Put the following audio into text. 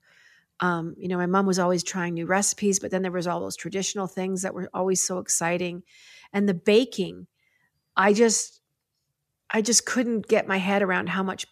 um, you know my mom was always trying new recipes but then there was all those traditional things that were always so exciting and the baking i just i just couldn't get my head around how much